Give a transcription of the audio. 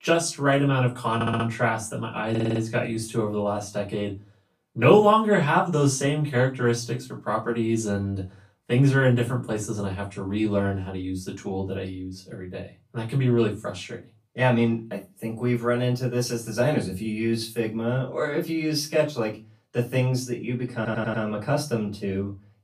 just right amount of contrast that my eyes got used to over the last decade no longer have those same characteristics or properties and things are in different places and I have to relearn how to use the tool that I use every day and that can be really frustrating yeah I mean I think we've run into this as designers if you use figma or if you use sketch like the things that you become accustomed to